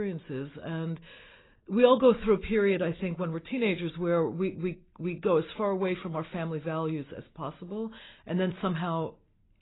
And we all go through a period, I think, when we're teenagers where we, we we go as far away from our family values as possible and then somehow